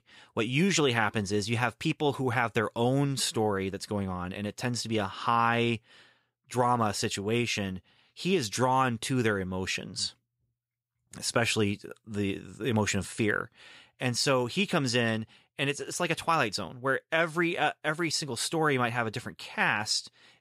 What usually happens is you have people who have their own story that's going on and it tends to be a high drama situation. He is drawn to their emotions, especially the, the emotion of fear. And so he comes in and it's, it's like a twilight zone where every uh, every single story might have a different cast